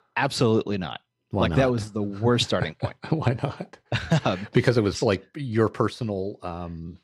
Absolutely not. Why like, not? that was the worst starting point. Why not? because it was like your personal. Um